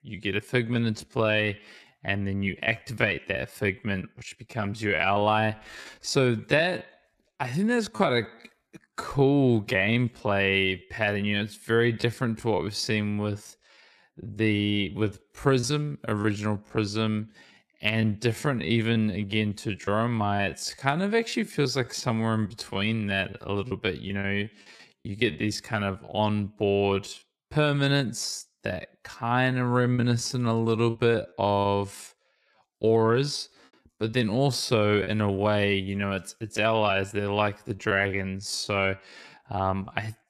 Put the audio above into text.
you get a figment into play and then you activate that figment which becomes your ally so that i think that's quite a cool gameplay pattern you know it's very different to what we've seen with the with Prism original Prism and different even again to Dromai it's kind of actually feels like somewhere in between that a little bit you know you get these kind of on board permanents that kind of reminiscent a little bit of auras but then also in a way you know it's it's allies they're like the dragons so um I